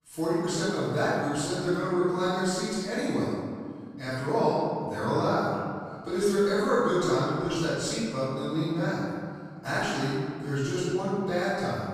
40% of that group said they're going to recline their seats anyway. After all, they're allowed. But is there ever a good time to push that seat button and lean back? Actually, there's just one bad time,